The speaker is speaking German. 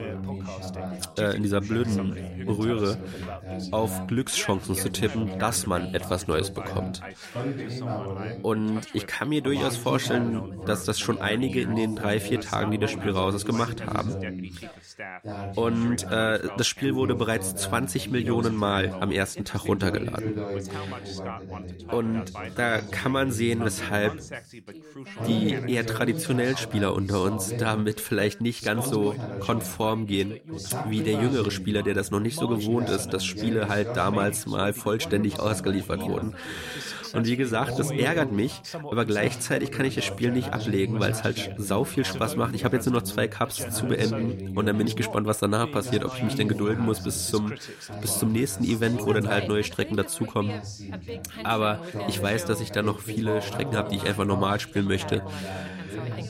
in dieser blöden Röhre, auf Glückschancen zu tippen, dass man etwas Neues bekommt. Und ich kann mir durchaus vorstellen, dass das schon einige in den drei, vier Tagen, die das Spiel raus ist, gemacht haben. Und äh, das Spiel wurde bereits 20 Millionen Mal am ersten Tag runtergeladen. Und da kann man sehen, weshalb die eher traditionellen Spieler unter uns damit vielleicht nicht ganz so konform gehen. Wie der jüngere Spieler, der das noch nicht so gewohnt ist, dass Spiele halt damals mal vollständig ausgeliefert wurden. Und wie gesagt, das ärgert mich. Aber gleichzeitig kann ich das Spiel nicht ablegen, weil es halt sau viel Spaß macht. Ich habe jetzt nur noch zwei Cups zu beenden und dann bin ich gespannt, was danach passiert, ob ich mich denn gedulden muss bis zum bis zum nächsten Event, wo dann halt neue Strecken dazukommen. Aber ich weiß, dass ich da noch viele Strecken habe, die ich einfach normal spielen möchte.